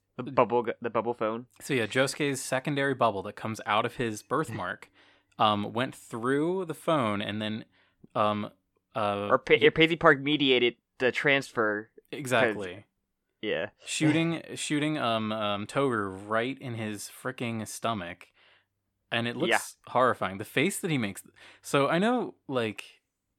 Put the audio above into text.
the bubble the bubble phone. So yeah, Josuke's secondary bubble that comes out of his birthmark um, went through the phone and then um uh Or pa- Paisley Park mediated the transfer. Exactly. Yeah. Shooting shooting um um Toru right in his freaking stomach. And it looks yeah. horrifying. The face that he makes so I know like